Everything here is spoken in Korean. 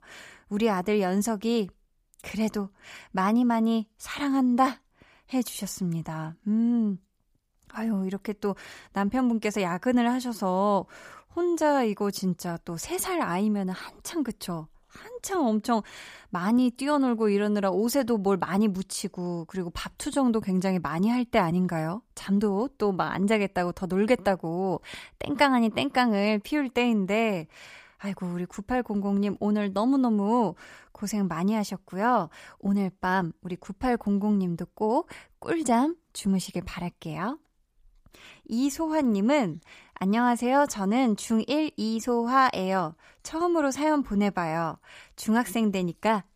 우리 아들 연석이 그래도 많이 많이 사랑한다 해 주셨습니다. 음, 아유 이렇게 또 남편분께서 야근을 하셔서 혼자 이거 진짜 또세살 아이면 한참 그쵸 한창 엄청 많이 뛰어놀고 이러느라 옷에도 뭘 많이 묻히고 그리고 밥투정도 굉장히 많이 할때 아닌가요? 잠도 또막안 자겠다고 더 놀겠다고 땡깡하니 땡깡을 피울 때인데 아이고 우리 9800님 오늘 너무너무 고생 많이 하셨고요. 오늘 밤 우리 9800님도 꼭 꿀잠 주무시길 바랄게요. 이소환 님은 안녕하세요. 저는 중1 이소화예요. 처음으로 사연 보내봐요. 중학생 되니까